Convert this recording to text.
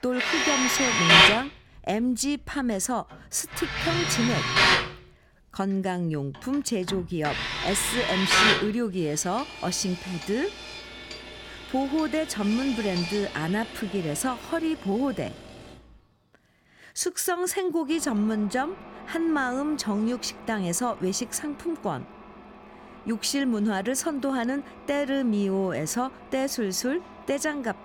흑염소 농장 MG팜에서 스틱형 진액. 건강용품 제조기업 SMC의료기에서 어싱패드. 보호대 전문 브랜드 아나프길에서 허리보호대. 숙성 생고기 전문점 한마음 정육식당에서 외식 상품권. 욕실 문화를 선도하는 때르미오에서 때술술,